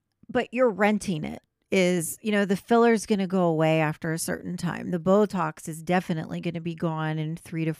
but you're renting it is you know the filler's going to go away after a certain time. The Botox is definitely going to be gone in 3 to